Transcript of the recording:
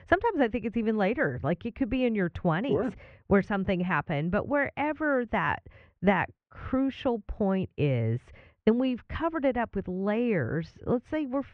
Sometimes I think it's even later, like it could be in your 20s sure. where something happened. But wherever that that crucial point is, and we've covered it up with layers. Let's say we're